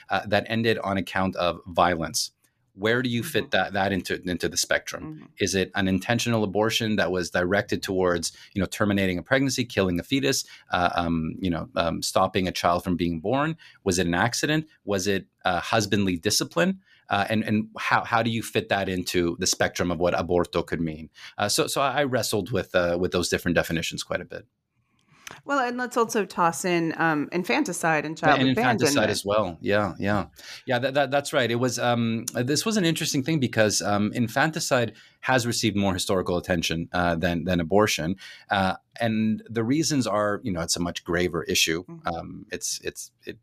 that ended on account of violence. Where do you fit that that into, into the spectrum? Mm-hmm. Is it an intentional abortion that was directed towards you know terminating a pregnancy, killing a fetus, uh, um, you know um, stopping a child from being born? Was it an accident? Was it uh, husbandly discipline? Uh, and and how how do you fit that into the spectrum of what aborto could mean uh, so so I wrestled with uh, with those different definitions quite a bit well and let's also toss in um, infanticide and child infanticide yeah, as well yeah yeah yeah that, that, that's right it was um, this was an interesting thing because um, infanticide has received more historical attention uh, than than abortion uh, and the reasons are you know it's a much graver issue mm-hmm. um, it's it's it,